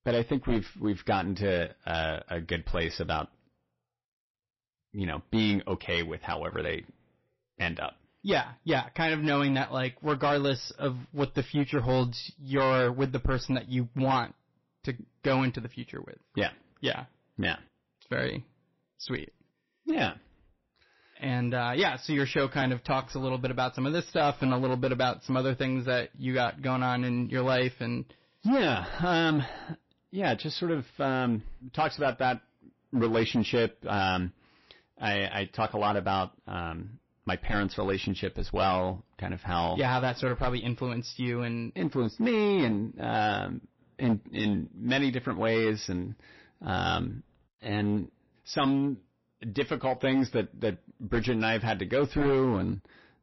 but I think we've we've gotten to a, a good place about you know being okay with however they end up. Yeah, yeah. Kind of knowing that, like, regardless of what the future holds, you're with the person that you want to go into the future with. Yeah. Yeah. Yeah. It's very sweet. Yeah. And uh yeah, so your show kind of talks a little bit about some of this stuff and a little bit about some other things that you got going on in your life and Yeah. Um yeah, just sort of um talks about that relationship. Um I I talk a lot about um my parents' relationship as well. Kind of how Yeah how that sort of probably influenced you and influenced me and um in, in many different ways, and um, and some difficult things that, that Bridget and I have had to go through, and